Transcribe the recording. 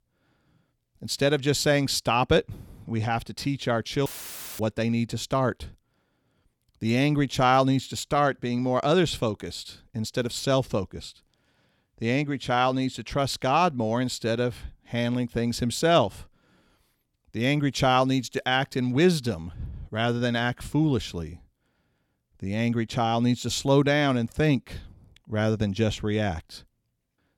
Instead of just saying stop it, we have to teach our children what they need to start. The angry child needs to start being more others focused instead of self focused. The angry child needs to trust God more instead of handling things himself. The angry child needs to act in wisdom rather than act foolishly. The angry child needs to slow down and think rather than just react.